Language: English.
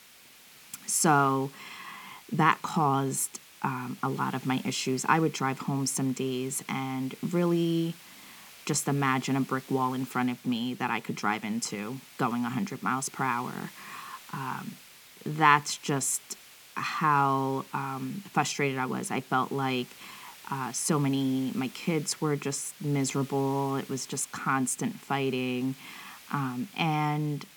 So that caused um, a lot of my issues. I would drive home some days and really just imagine a brick wall in front of me that i could drive into going 100 miles per hour um, that's just how um, frustrated i was i felt like uh, so many my kids were just miserable it was just constant fighting um, and